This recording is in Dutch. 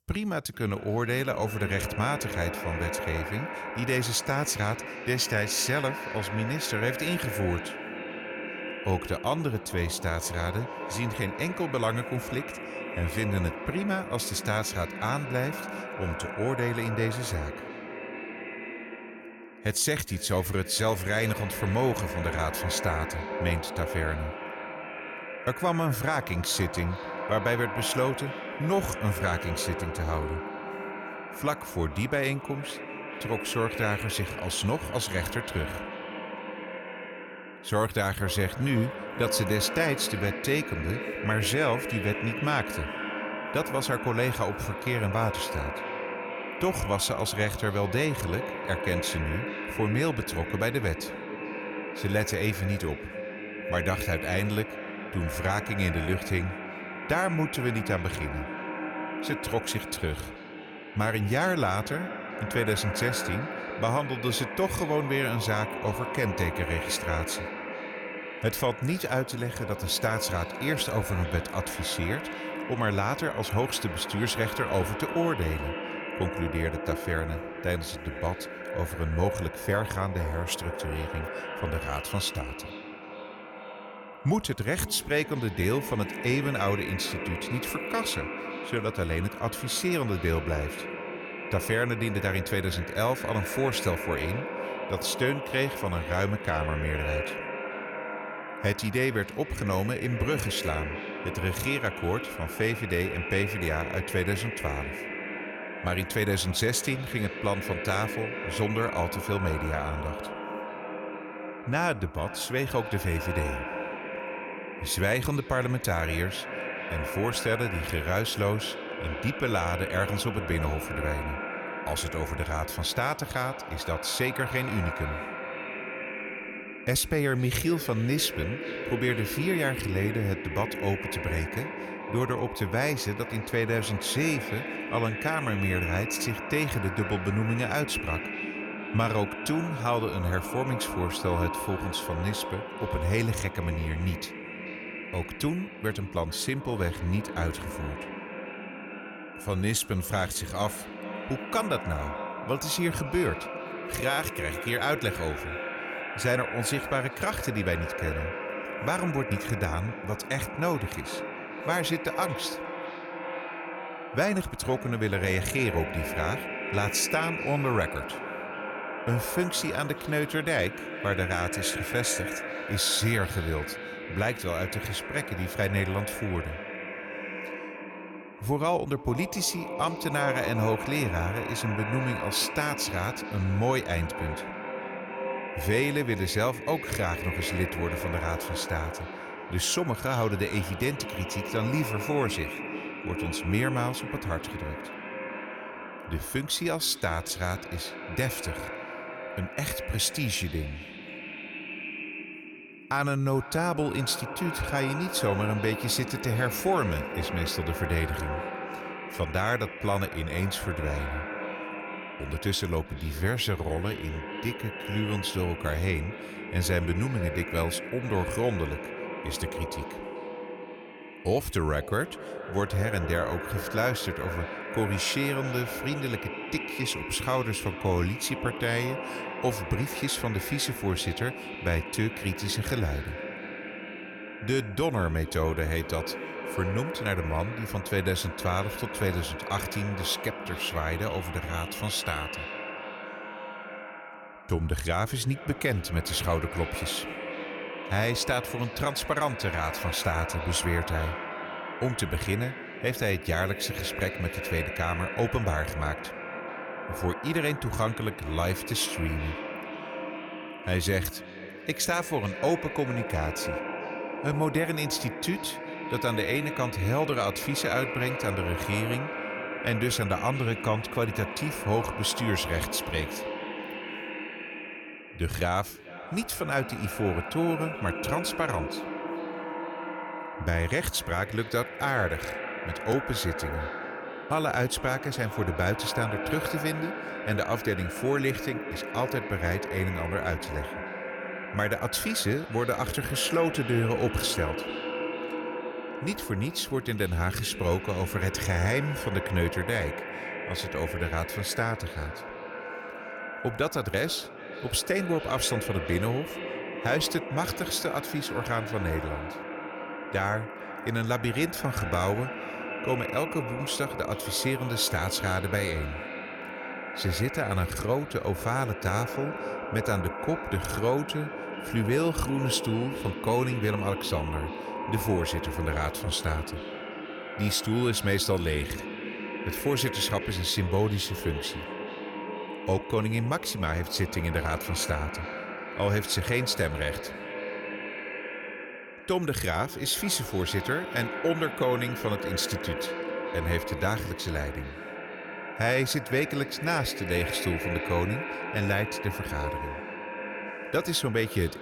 Prima te kunnen oordelen over de rechtmatigheid van wetgeving die deze staatsraad destijds zelf als minister heeft ingevoerd. Ook de andere twee staatsraden zien geen enkel belangenconflict en vinden het prima als de staatsraad aanblijft om te oordelen in deze zaak. Het zegt iets over het zelfreinigend vermogen van de Raad van State, meent Taverne. Er kwam een wrakingszitting waarbij werd besloten. Nog een wrakingszitting te houden. Vlak voor die bijeenkomst trok Zorgdager zich alsnog als rechter terug. Zorgdager zegt nu dat ze destijds de wet tekende, maar zelf die wet niet maakte. Dat was haar collega op verkeer en waterstaat. Toch was ze als rechter wel degelijk, erkent ze nu, formeel betrokken bij de wet. Ze lette even niet op, maar dacht uiteindelijk, toen wraking in de lucht hing. Daar moeten we niet aan beginnen. Ze trok zich terug. Maar een jaar later, in 2016, behandelde ze toch gewoon weer een zaak over kentekenregistratie. Het valt niet uit te leggen dat een Staatsraad eerst over een wet adviseert, om er later als Hoogste Bestuursrechter over te oordelen, concludeerde Taverne tijdens het debat over een mogelijk vergaande herstructurering van de Raad van State. Moet het rechtsprekende deel van het eeuwenoude instituut niet verkassen, zodat alleen het adviserende deel blijft. Taverne diende daar in 2011 al een voorstel voor in, dat steun kreeg van een ruime Kamermeerderheid. Het idee werd opgenomen in slaan het regeerakkoord van VVD en PvdA uit 2012. Maar in 2016 ging het plan van tafel zonder al te veel media-aandacht. Na het debat zweeg ook de VVD. Zwijgende parlementariërs en voorstellen die geruisloos in diepe laden ergens op het binnenhof verdwijnen. Als het over de Raad van State gaat, is dat zeker geen unicum. SP'er Michiel van Nispen probeerde vier jaar geleden het debat open te breken. door erop te wijzen dat in 2007 al een Kamermeerderheid zich tegen de dubbelbenoemingen uitsprak. Maar ook toen haalde een hervormingsvoorstel het volgens Van Nispen op een hele gekke manier niet. Ook toen werd een plan simpelweg niet uitgevoerd. Van Nispen vraagt zich af: hoe kan dat nou? Wat is hier gebeurd? Graag krijg ik hier uitleg over. Zijn er onzichtbare krachten die wij niet kennen? Waarom wordt niet gedaan wat echt nodig is? Waar zit de angst? Weinig betrokkenen willen reageren op die vraag. Laat staan on the record. Een functie aan de Kneuterdijk, waar de Raad is gevestigd. Is zeer gewild, blijkt wel uit de gesprekken die Vrij Nederland voerde. Vooral onder politici, ambtenaren en hoogleraren is een benoeming als staatsraad een mooi eindpunt. Velen willen zelf ook graag nog eens lid worden van de Raad van State, dus sommigen houden de evidente kritiek dan liever voor zich, wordt ons meermaals op het hart gedrukt. De functie als staatsraad is deftig, een echt prestigeding. Aan een notabel instituut ga je niet zomaar een beetje zitten te hervormen, is meestal de verdediging. Vandaar dat plannen ineens verdwijnen. Ondertussen lopen diverse rollen in dikke kluwens door elkaar heen en zijn benoemingen dikwijls ondoorgrondelijk, is de kritiek. Off the record wordt her en der ook gefluisterd over corrigerende, vriendelijke tikjes op schouders van coalitiepartijen of briefjes van de vicevoorzitter bij te kritische geluiden. De donnermethode heet dat, vernoemd naar de man die van 2012 tot 2018 de scepter zwaaide over de Raad van Staten. Tom de Graaf is niet bekend met de schouderklopjes. Hij staat voor een transparante Raad van State, bezweert hij. Om te beginnen heeft hij het jaarlijkse gesprek met de Tweede Kamer openbaar gemaakt. Voor iedereen toegankelijk live te streamen. Hij zegt: Ik sta voor een open communicatie. Een modern instituut dat aan de ene kant heldere adviezen uitbrengt aan de regering en dus aan de andere kant kwalitatief hoog bestuursrecht spreekt. De Graaf. Niet vanuit de Ivoren Toren, maar transparant. Bij rechtspraak lukt dat aardig, met open zittingen. Alle uitspraken zijn voor de buitenstaander terug te vinden en de afdeling voorlichting is altijd bereid een en ander uit te leggen. Maar de adviezen worden achter gesloten deuren opgesteld. Niet voor niets wordt in Den Haag gesproken over het geheim van de Kneuterdijk, als het over de Raad van State gaat. Op dat adres. Op steenworp afstand van het Binnenhof huist het machtigste adviesorgaan van Nederland. Daar, in een labyrinth van gebouwen, komen elke woensdag de adviserende staatsraden bijeen. Ze zitten aan een grote ovale tafel met aan de kop de grote, fluweelgroene stoel van koning Willem-Alexander, de voorzitter van de Raad van State. Die stoel is meestal leeg. Het voorzitterschap is een symbolische functie. Ook koningin Maxima heeft zitting in de Raad van State, al heeft ze geen stemrecht. Tom de Graaf is vicevoorzitter en onderkoning van het instituut en heeft de dagelijkse leiding. Hij zit wekelijks naast de lege stoel van de koning en leidt de vergadering. Dat is zo'n beetje het